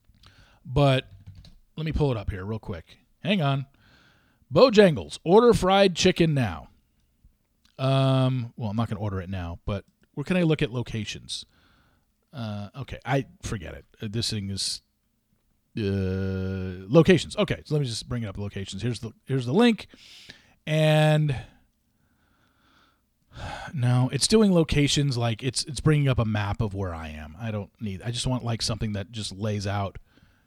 But let me pull it up here real quick. Hang on, Bojangles. Order fried chicken now. Um. Well, I'm not gonna order it now. But where can I look at locations? Uh. Okay. I forget it. This thing is uh locations. Okay. So let me just bring it up. Locations. Here's the here's the link. And. No, it's doing locations like it's it's bringing up a map of where I am. I don't need. I just want like something that just lays out